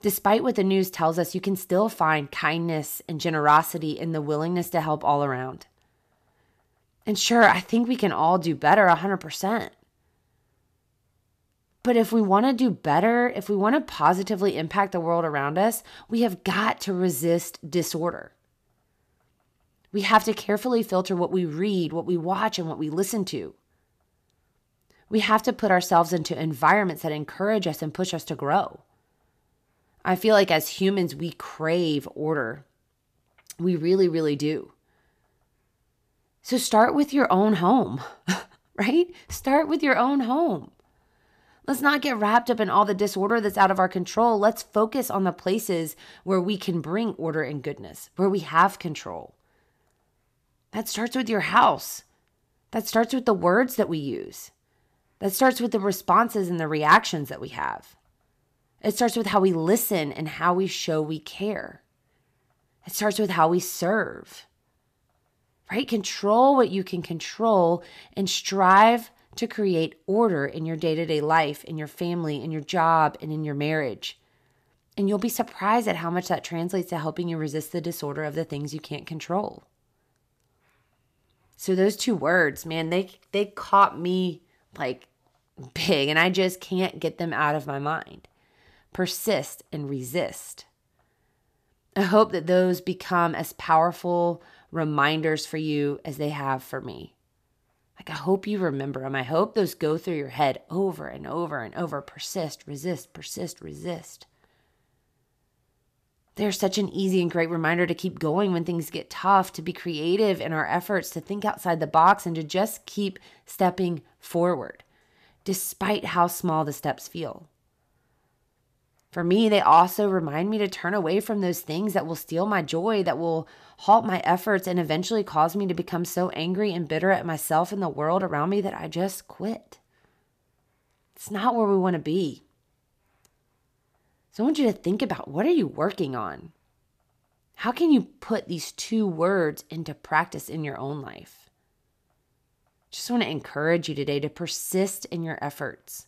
Despite what the news tells us, you can still find kindness and generosity in the willingness to help all around. And sure, I think we can all do better 100%. But if we want to do better, if we want to positively impact the world around us, we have got to resist disorder. We have to carefully filter what we read, what we watch, and what we listen to. We have to put ourselves into environments that encourage us and push us to grow. I feel like as humans, we crave order. We really, really do. So start with your own home, right? Start with your own home. Let's not get wrapped up in all the disorder that's out of our control. Let's focus on the places where we can bring order and goodness, where we have control. That starts with your house. That starts with the words that we use. That starts with the responses and the reactions that we have it starts with how we listen and how we show we care it starts with how we serve right control what you can control and strive to create order in your day-to-day life in your family in your job and in your marriage and you'll be surprised at how much that translates to helping you resist the disorder of the things you can't control so those two words man they they caught me like big and i just can't get them out of my mind Persist and resist. I hope that those become as powerful reminders for you as they have for me. Like, I hope you remember them. I hope those go through your head over and over and over. Persist, resist, persist, resist. They're such an easy and great reminder to keep going when things get tough, to be creative in our efforts, to think outside the box, and to just keep stepping forward, despite how small the steps feel. For me, they also remind me to turn away from those things that will steal my joy, that will halt my efforts, and eventually cause me to become so angry and bitter at myself and the world around me that I just quit. It's not where we want to be. So I want you to think about what are you working on? How can you put these two words into practice in your own life? Just want to encourage you today to persist in your efforts